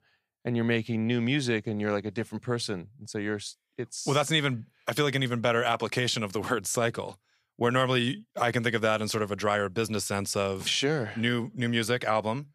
and you're making new music and you're like a different person and so you're it's well that's an even i feel like an even better application of the word cycle where normally i can think of that in sort of a drier business sense of sure new new music album